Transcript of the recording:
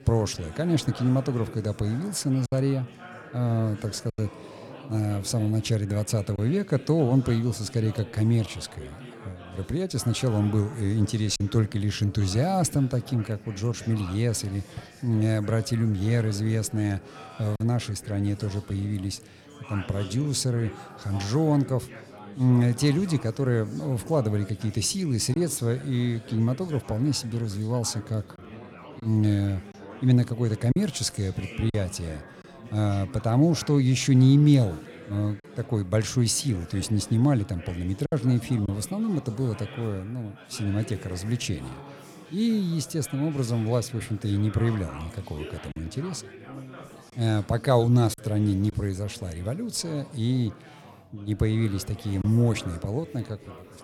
прошлое. Конечно, кинематограф, когда появился на Заре, э- так сказать, э- в самом начале 20 века, то он появился скорее как коммерческое мероприятие Сначала он был интересен только лишь энтузиастам, таким как вот Джордж Мельес или братья Люмьер известные. В нашей стране тоже появились там продюсеры, ханжонков. Те люди, которые вкладывали какие-то силы, средства, и кинематограф вполне себе развивался как именно какое-то коммерческое предприятие, потому что еще не имел такой большой силы, то есть не снимали там полнометражные фильмы, в основном это было такое, ну, синематека развлечения. И, естественным образом, власть, в общем-то, и не проявляла никакого к этому интереса. Пока у нас в стране не произошла революция, и не появились такие мощные полотна, как, вот,